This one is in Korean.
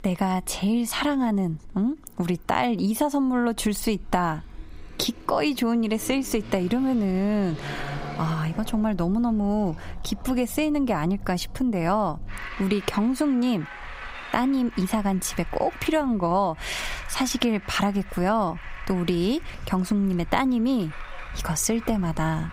내가 제일 사랑하는, 응? 우리 딸 이사 선물로 줄수 있다. 기꺼이 좋은 일에 쓰일 수 있다. 이러면은, 아, 이거 정말 너무너무 기쁘게 쓰이는 게 아닐까 싶은데요. 우리 경숙님, 따님 이사 간 집에 꼭 필요한 거 사시길 바라겠고요. 또 우리 경숙님의 따님이 이거 쓸 때마다